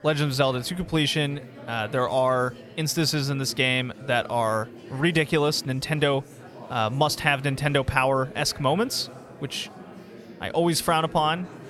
Legend of Zelda: Two Completion. Uh, there are instances in this game that are ridiculous Nintendo uh, must-have Nintendo power-esque moments, which I always frown upon.